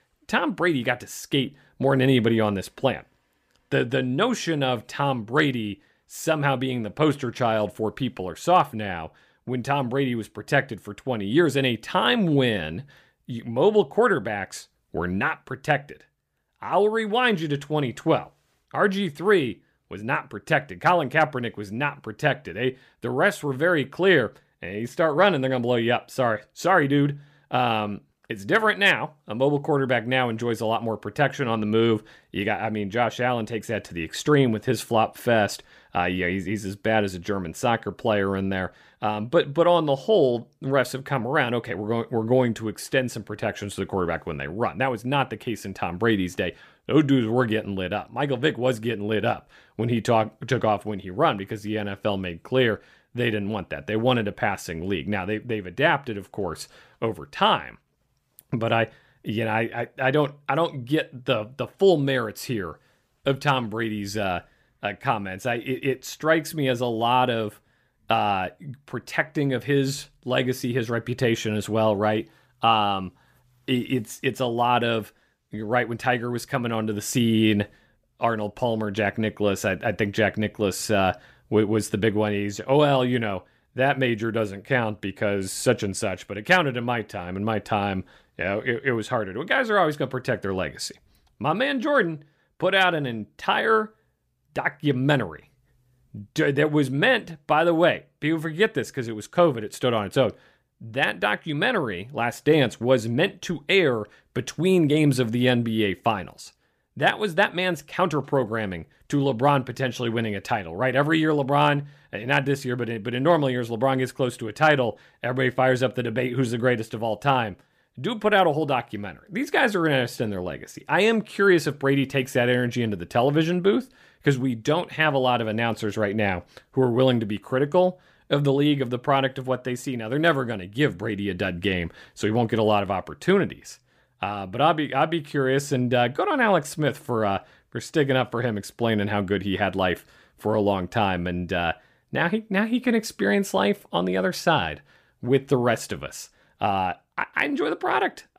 Tom Brady got to skate more than anybody on this planet. The, the notion of Tom Brady somehow being the poster child for People Are Soft Now, when Tom Brady was protected for 20 years, in a time when mobile quarterbacks were not protected. I'll rewind you to 2012. RG3 was not protected. Colin Kaepernick was not protected. They, the rest were very clear. Hey, start running, they're going to blow you up. Sorry, sorry, dude. Um, it's different now. A mobile quarterback now enjoys a lot more protection on the move. You got—I mean, Josh Allen takes that to the extreme with his flop fest. Uh, yeah, he's, he's as bad as a German soccer player in there. Um, but but on the whole, the refs have come around. Okay, we're going—we're going to extend some protections to the quarterback when they run. That was not the case in Tom Brady's day. Those dudes were getting lit up. Michael Vick was getting lit up when he talk, took off when he run because the NFL made clear they didn't want that. They wanted a passing league. Now they—they've adapted, of course, over time but i you know i i don't i don't get the the full merits here of tom brady's uh, uh comments i it, it strikes me as a lot of uh protecting of his legacy his reputation as well right um it, it's it's a lot of you're right when tiger was coming onto the scene arnold palmer jack nicholas i i think jack nicholas uh w- was the big one he's oh well, you know that major doesn't count because such and such, but it counted in my time. In my time, you know, it, it was harder to Guys are always going to protect their legacy. My man Jordan put out an entire documentary that was meant, by the way, people forget this because it was COVID, it stood on its own. That documentary, Last Dance, was meant to air between games of the NBA Finals. That was that man's counter programming to LeBron potentially winning a title, right? Every year, LeBron, not this year, but in, but in normal years, LeBron gets close to a title. Everybody fires up the debate who's the greatest of all time. Do put out a whole documentary. These guys are going to extend in their legacy. I am curious if Brady takes that energy into the television booth because we don't have a lot of announcers right now who are willing to be critical of the league, of the product of what they see. Now, they're never going to give Brady a dud game, so he won't get a lot of opportunities. Uh, but I'll be, I'll be curious and uh, go on Alex Smith for, uh, for sticking up for him, explaining how good he had life for a long time and uh, now he, now he can experience life on the other side with the rest of us. Uh, I, I enjoy the product.